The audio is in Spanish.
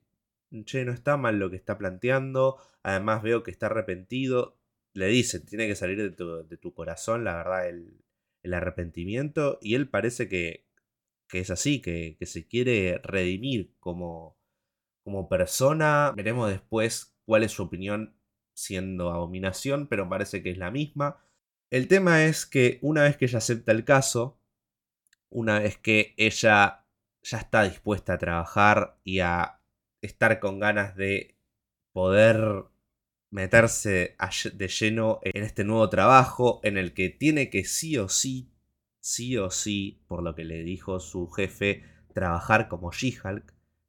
che, no está mal lo que está planteando. Además veo que está arrepentido. Le dice, tiene que salir de tu, de tu corazón la verdad el, el arrepentimiento y él parece que, que es así, que, que se quiere redimir como, como persona. Veremos después cuál es su opinión. Siendo abominación, pero parece que es la misma. El tema es que una vez que ella acepta el caso, una vez que ella ya está dispuesta a trabajar y a estar con ganas de poder meterse de lleno en este nuevo trabajo en el que tiene que, sí o sí, sí o sí, por lo que le dijo su jefe, trabajar como She-Hulk,